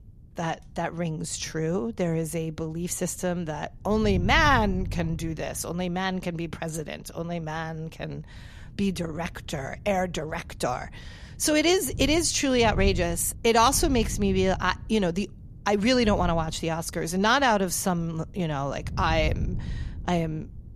that that rings true there is a belief system that only man can do this only man can be president only man can be director air director so it is it is truly outrageous it also makes me feel, you know the i really don't want to watch the oscars and not out of some you know like i'm i am